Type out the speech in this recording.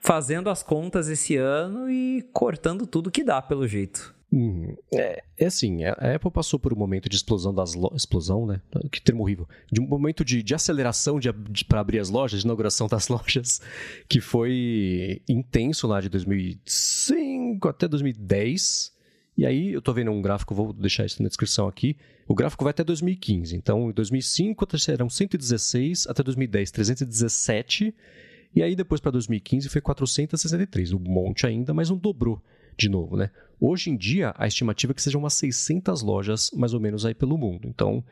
fazendo as contas esse ano e cortando tudo que dá pelo jeito. Uhum. É. é assim, a Apple passou por um momento de explosão das lo... Explosão, né? Que termo horrível. De um momento de, de aceleração de, de, para abrir as lojas, de inauguração das lojas que foi intenso lá de 2005 até 2010, e aí eu estou vendo um gráfico, vou deixar isso na descrição aqui, o gráfico vai até 2015, então em 2005 eram 116, até 2010 317, e aí depois para 2015 foi 463, um monte ainda, mas não dobrou de novo. Né? Hoje em dia a estimativa é que sejam umas 600 lojas, mais ou menos aí pelo mundo, então